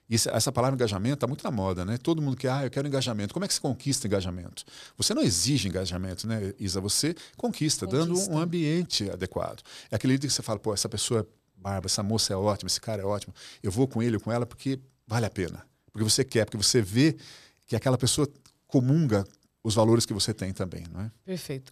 essa palavra engajamento está muito na moda, né? Todo mundo quer, ah, eu quero engajamento. Como é que você conquista engajamento? Você não exige engajamento, né, Isa? Você conquista, conquista. dando um ambiente adequado. É aquele que você fala, pô, essa pessoa é barba, essa moça é ótima, esse cara é ótimo. Eu vou com ele ou com ela porque vale a pena. Porque você quer, porque você vê que aquela pessoa comunga os valores que você tem também, não é?